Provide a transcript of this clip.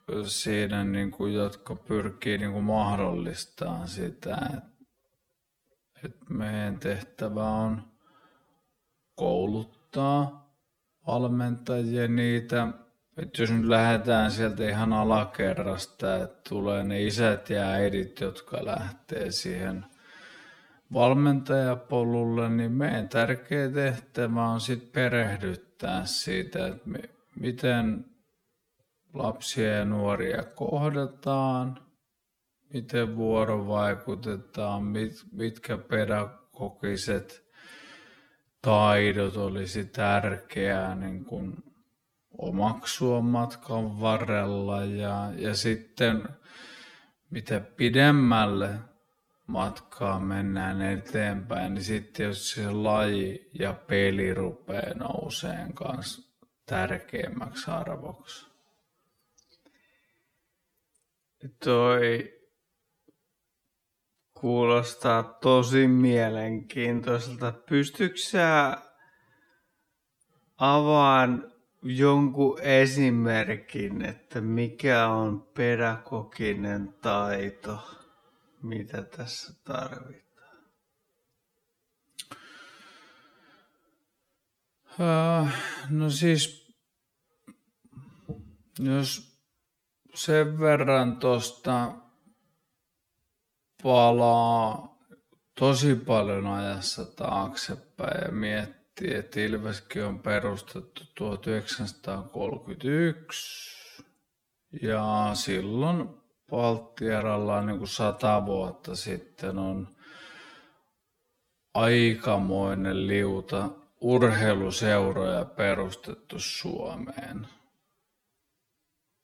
siinä, niin kuin, jotka pyrkii niin mahdollistamaan sitä, että et meidän tehtävä on kouluttaa valmentajia niitä. Et jos nyt lähdetään sieltä ihan alakerrasta, että tulee ne isät ja äidit, jotka lähtee siihen valmentajapolulle, niin meidän tärkeä tehtävä on sitten perehdyttää siitä, että miten lapsia ja nuoria kohdataan, miten vuorovaikutetaan, mit, mitkä pedagogiset taidot olisi tärkeää niin kun omaksua matkan varrella ja, ja, sitten mitä pidemmälle matkaa mennään eteenpäin, niin sitten jos se laji ja peli rupeaa nousemaan kanssa tärkeimmäksi arvoksi. Toi, Kuulostaa tosi mielenkiintoiselta. Pystytkö sä avaan jonkun esimerkin, että mikä on pedagoginen taito, mitä tässä tarvitaan? no siis, jos sen verran tuosta palaa tosi paljon ajassa taaksepäin ja miettii, että Ilveski on perustettu 1931 ja silloin Valttiaralla niin kuin sata vuotta sitten on aikamoinen liuta urheiluseuroja perustettu Suomeen.